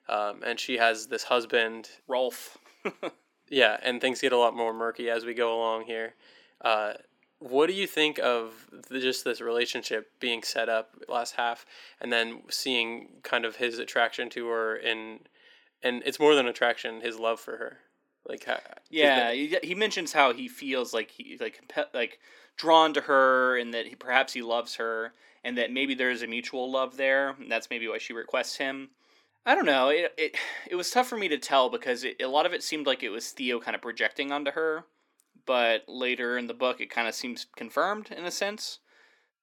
um, and she has this husband Rolf. yeah, and things get a lot more murky as we go along here. Uh, what do you think of the, just this relationship being set up last half, and then seeing kind of his attraction to her in, and, and it's more than attraction, his love for her. Like, yeah, his, like, he mentions how he feels like he like like drawn to her, and that he perhaps he loves her, and that maybe there is a mutual love there. and That's maybe why she requests him. I don't know. it it, it was tough for me to tell because it, a lot of it seemed like it was Theo kind of projecting onto her but later in the book it kind of seems confirmed in a sense.